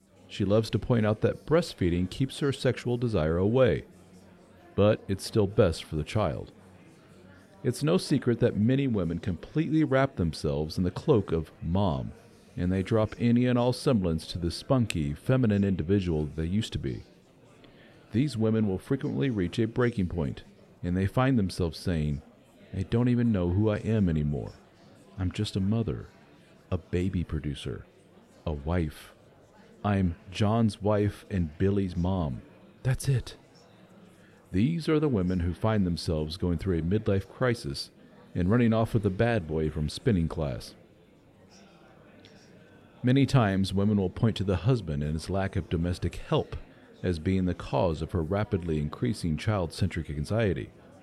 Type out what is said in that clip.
She loves to point out that breastfeeding keeps her sexual desire away, but it's still best for the child. It's no secret that many women completely wrap themselves in the cloak of mom and they drop any and all semblance to the spunky, feminine individual they used to be. These women will frequently reach a breaking point and they find themselves saying, I don't even know who I am anymore. I'm just a mother, a baby producer, a wife. I'm John's wife and Billy's mom. That's it. These are the women who find themselves going through a midlife crisis and running off with a bad boy from spinning class. Many times women will point to the husband and his lack of domestic help as being the cause of her rapidly increasing child centric anxiety.